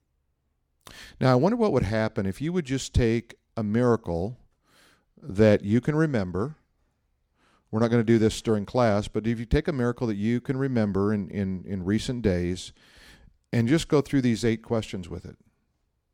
Now, I wonder what would happen if you would just take a miracle that you can remember. We're not going to do this during class, but if you take a miracle that you can remember in, in, in recent days and just go through these eight questions with it.